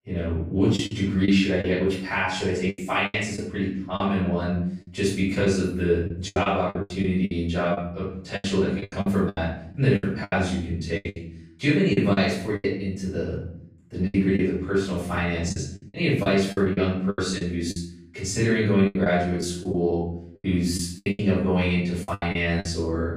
you know which degree should i get which path should i take finance is a pretty common one just because of the job opportunity and job potential that can come from that and the different paths you can take do you have any advice before we get into the the nitty-gritty of the personal finances any advice for a young person who's considering going to graduate school who's thinking of going into finance or